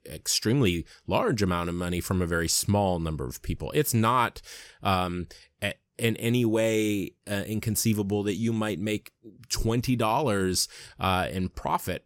extremely large amount of money from a very small number of people it's not um, in any way uh, inconceivable that you might make $20 uh, in profit